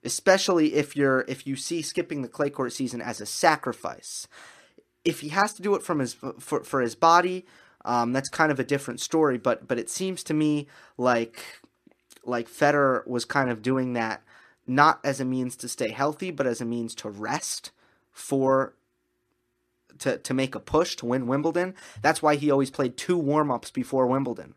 especially if you're if you see skipping the clay court season as a sacrifice. If he has to do it from his for for his body. Um, that's kind of a different story, but but it seems to me like like Fetter was kind of doing that not as a means to stay healthy, but as a means to rest for to to make a push to win Wimbledon. That's why he always played two warm ups before Wimbledon,